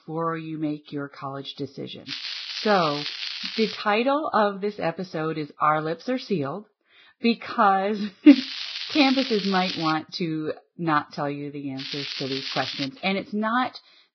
you make your college decision. So, the title of this episode is Our Lips Are Sealed because campuses might want to not tell you the answers to these questions and it's not